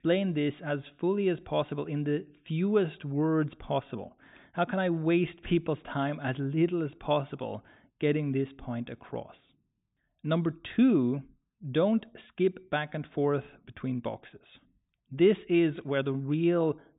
this as fully as possible in the fewest words possible? How can I waste people's time as little as possible getting this point across? Number two, don't skip back and forth between boxes. This is where the real